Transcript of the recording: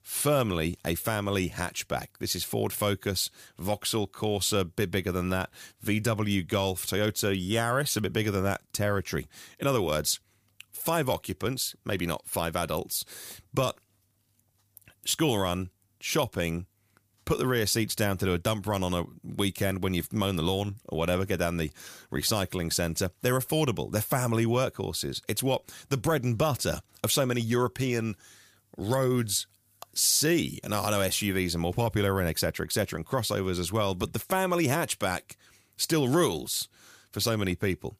firmly a family hatchback. This is Ford Focus, Vauxhall Corsa, a bit bigger than that, VW Golf, Toyota Yaris, a bit bigger than that territory. In other words, five occupants, maybe not five adults, but school run, shopping put the rear seats down to do a dump run on a weekend when you've mown the lawn or whatever get down the recycling centre they're affordable they're family workhorses it's what the bread and butter of so many european roads see and i know SUVs are more popular and etc cetera, etc cetera, and crossovers as well but the family hatchback still rules for so many people